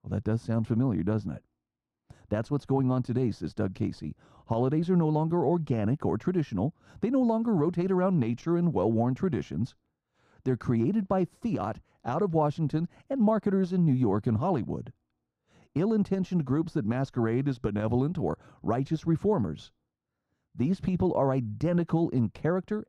well that does sound familiar doesn't it. That's what's going on today, says Doug Casey. Holidays are no longer organic or traditional. They no longer rotate around nature and well-worn traditions. They're created by fiat out of Washington and marketers in New York and Hollywood. Ill-intentioned groups that masquerade as benevolent or righteous reformers. These people are identical in character